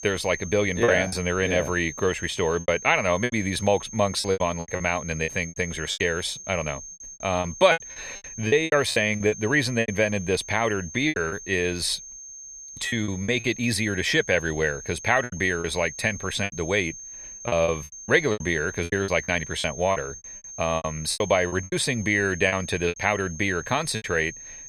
there's like a billion yeah. brands and they're in yeah. every grocery store, but I don't know. Maybe these monks live on like a mountain and they think things are scarce. I don't know. Um, but they are saying that the reason they invented this powdered beer is to make it easier to ship everywhere because powdered beer is like 10% the weight of regular beer because beer is like 90% water. Um, So by reducing beer down to this powdered beer concentrate,